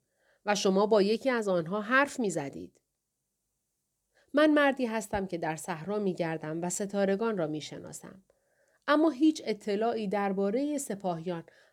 و شما با یکی از آنها حرف می زدید. من مردی هستم که در صحرا می گردم و ستارگان را می شناسم. اما هیچ اطلاعی درباره سپاهیان